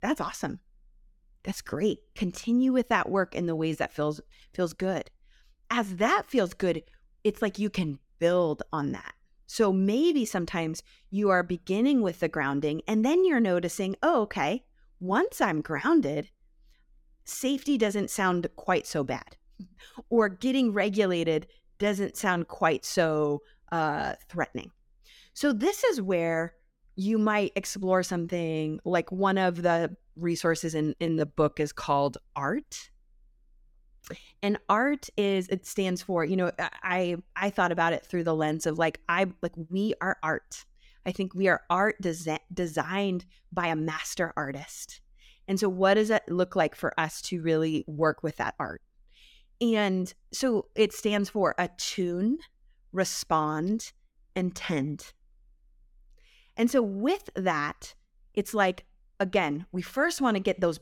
that's awesome that's great continue with that work in the ways that feels feels good as that feels good it's like you can build on that so maybe sometimes you are beginning with the grounding and then you're noticing oh, okay once i'm grounded Safety doesn't sound quite so bad, or getting regulated doesn't sound quite so uh, threatening. So this is where you might explore something like one of the resources in in the book is called art, and art is it stands for. You know, I I thought about it through the lens of like I like we are art. I think we are art de- designed by a master artist. And so what does that look like for us to really work with that art? And so it stands for attune, respond, and tend. And so with that, it's like, again, we first want to get